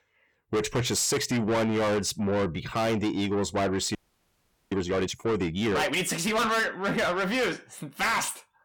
Which pushes sixty-one yards more behind the Eagles' wide receivers' yardage for the year. Right, we need sixty-one re- re- reviews fast.